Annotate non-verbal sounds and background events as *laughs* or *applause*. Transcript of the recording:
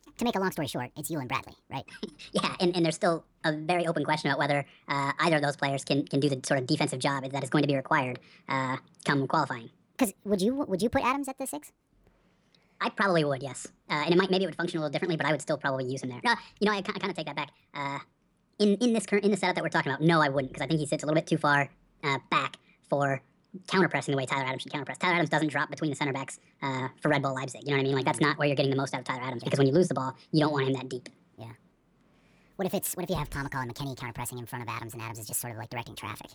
to make a long story short, it's Ewell and Bradley, right? *laughs* yeah, and, and there's still a very open question about whether uh, either of those players can can do the sort of defensive job that is going to be required uh, come qualifying. Because would you, would you put Adams at the six? I probably would, yes uh and it might maybe it would function a little differently but i would still probably use him there. No, you know i, I kind of take that back. Uh in in this current in the setup that we're talking about, no i wouldn't because i think he sits a little bit too far uh, back for counterpressing the way Tyler Adams should counterpress. Tyler Adams doesn't drop between the center backs uh for Red Bull Leipzig, you know what i mean? Like mm-hmm. that's not where you're getting the most out of Tyler Adams yeah. because when you lose the ball, you don't want him that deep. Yeah. What if it's what if you have Pomacall and McKenny counter pressing in front of Adams and Adams is just sort of like directing traffic?